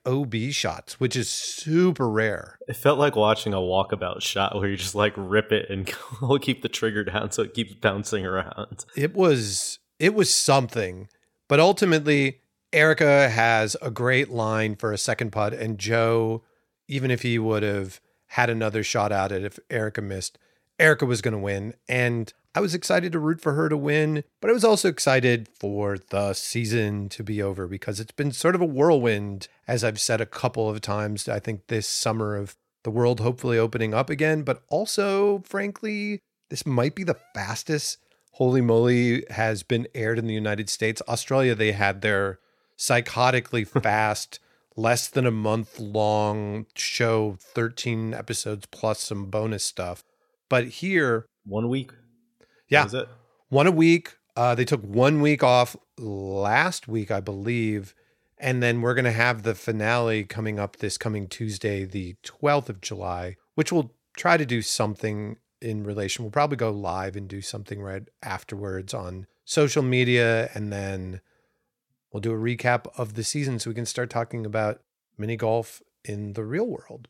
OB shots, which is super rare. It felt like watching a walkabout shot where you just like rip it and keep the trigger down so it keeps bouncing around. It was, it was something. But ultimately, Erica has a great line for a second putt. And Joe, even if he would have had another shot at it, if Erica missed, Erica was going to win. And I was excited to root for her to win, but I was also excited for the season to be over because it's been sort of a whirlwind, as I've said a couple of times. I think this summer of the world hopefully opening up again, but also, frankly, this might be the fastest. Holy moly has been aired in the United States. Australia, they had their psychotically fast, less than a month long show, 13 episodes plus some bonus stuff. But here, one week yeah one a week uh they took one week off last week i believe and then we're going to have the finale coming up this coming tuesday the 12th of july which we'll try to do something in relation we'll probably go live and do something right afterwards on social media and then we'll do a recap of the season so we can start talking about mini golf in the real world